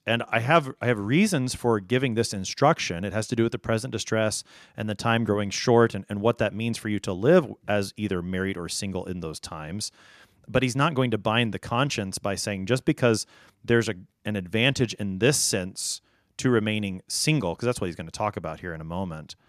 And I have I have reasons for giving this instruction. It has to do with the present distress and the time growing short and, and what that means for you to live as either married or single in those times. But he's not going to bind the conscience by saying, just because there's a, an advantage in this sense, to remaining single, because that's what he's going to talk about here in a moment.